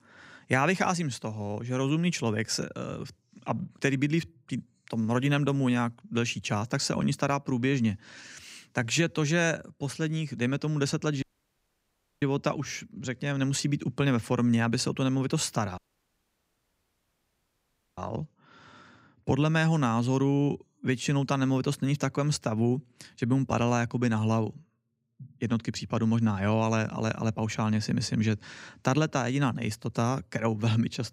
Já vycházím z toho, že rozumný člověk, se, uh, a, který bydlí v tý, tom rodinném domu nějak delší část, tak se o ní stará průběžně. Takže to, že posledních, dejme tomu, deset let života už řekněme, nemusí být úplně ve formě, aby se o tu nemovitost staral, podle mého názoru... Většinou ta nemovitost není v takovém stavu, že by mu padala jakoby na hlavu. Jednotky případů možná, jo, ale, ale, ale paušálně si myslím, že tahle ta jediná nejistota, kterou velmi